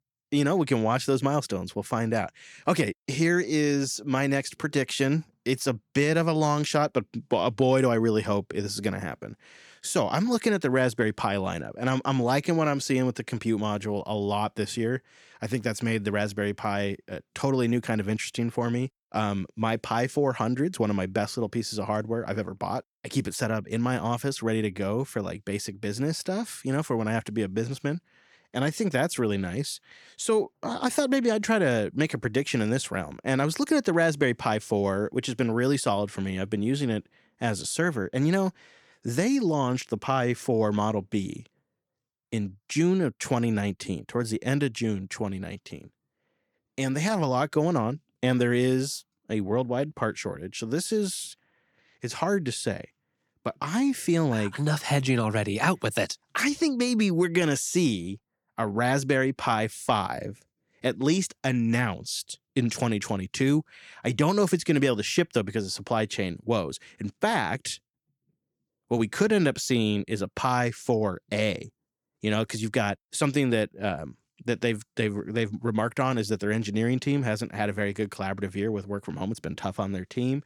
You know, we can watch those milestones. We'll find out. Okay, here is my next prediction. It's a bit of a long shot, but b- boy, do I really hope this is going to happen. So I'm looking at the Raspberry Pi lineup. and I'm, I'm liking what I'm seeing with the compute module a lot this year. I think that's made the Raspberry Pi a totally new kind of interesting for me. Um, my Pi 400 is one of my best little pieces of hardware I've ever bought. I keep it set up in my office, ready to go for like basic business stuff, you know, for when I have to be a businessman. And I think that's really nice. So I thought maybe I'd try to make a prediction in this realm. And I was looking at the Raspberry Pi 4, which has been really solid for me. I've been using it as a server. And, you know, they launched the Pi 4 Model B in June of 2019, towards the end of June 2019. And they have a lot going on. And there is a worldwide part shortage. So this is it's hard to say. But I feel like ah, enough hedging already out with it. I think maybe we're gonna see a Raspberry Pi five at least announced in 2022. I don't know if it's gonna be able to ship though because the supply chain woes. In fact, what we could end up seeing is a Pi 4A, you know, because you've got something that, um, that they've they've they've remarked on is that their engineering team hasn't had a very good collaborative year with work from home. It's been tough on their team.